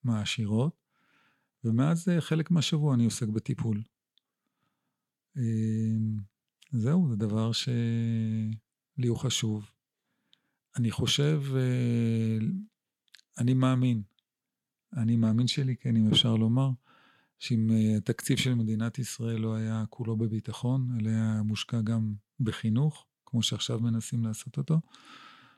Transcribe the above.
מעשירות, ומאז חלק מהשבוע אני עוסק בטיפול. זהו, זה דבר שלי הוא חשוב. אני חושב, אני מאמין, אני מאמין שלי, כן אם אפשר לומר, שאם התקציב של מדינת ישראל לא היה כולו בביטחון, אלא היה מושקע גם בחינוך, כמו שעכשיו מנסים לעשות אותו,